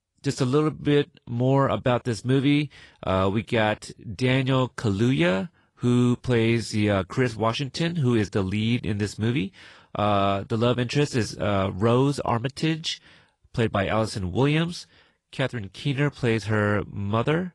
just a little bit more about this movie. Uh, we got Daniel Kaluuya, who plays the, uh, Chris Washington, who is the lead in this movie. Uh, the love interest is, uh, Rose Armitage, played by Allison Williams. Catherine Keener plays her mother.